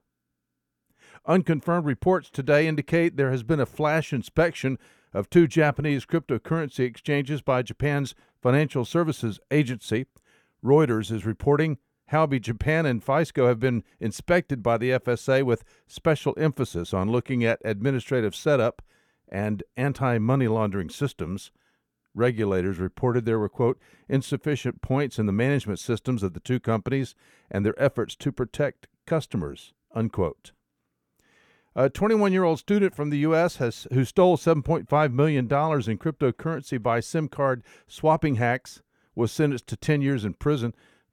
Unconfirmed reports today indicate there has been a flash inspection of two Japanese cryptocurrency exchanges by Japan's Financial Services Agency. Reuters is reporting howby Japan and Fisco have been inspected by the FSA with special emphasis on looking at administrative setup and anti-money laundering systems. Regulators reported there were, quote, insufficient points in the management systems of the two companies and their efforts to protect customers, unquote. A 21 year old student from the U.S. Has, who stole $7.5 million in cryptocurrency by SIM card swapping hacks was sentenced to 10 years in prison.